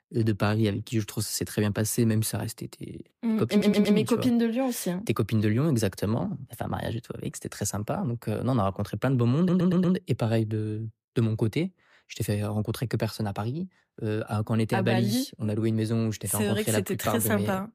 de Paris avec qui, je trouve, que ça s'est très bien passé, même si ça restait tes, tes mmh, copines. Et mes copines vois. de Lyon aussi. Hein. Tes copines de Lyon, exactement. Enfin, un mariage et tout avec, c'était très sympa. Donc, euh, non, on a rencontré plein de beaux bon mondes, et pareil de de mon côté. Je t'ai fait rencontrer que personne à Paris. Euh, quand on était à, à Bali, Bali, on a loué une maison où je t'ai fait rencontrer la plupart très de, mes,